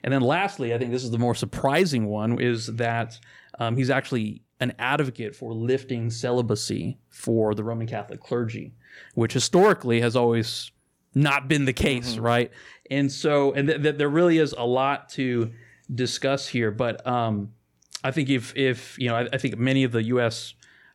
and then lastly, I think this is the more surprising one is that um he's actually an advocate for lifting celibacy for the Roman Catholic clergy, which historically has always not been the case, mm-hmm. right and so and that th- there really is a lot to discuss here, but um, I think if if you know, I, I think many of the U.S.